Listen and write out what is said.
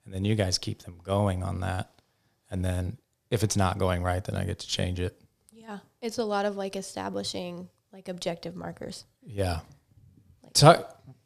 and then you guys keep them going on that and then if it's not going right then i get to change it it's a lot of like establishing like objective markers. Yeah.